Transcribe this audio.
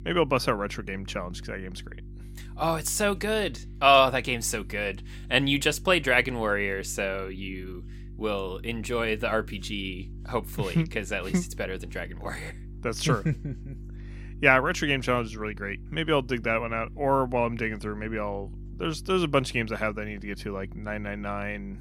Maybe I'll bust out Retro Game Challenge because that game's great. Oh, it's so good. Oh, that game's so good. And you just played Dragon Warrior, so you will enjoy the rpg hopefully because at least it's better than dragon warrior that's true yeah retro game challenge is really great maybe i'll dig that one out or while i'm digging through maybe i'll there's there's a bunch of games i have that i need to get to like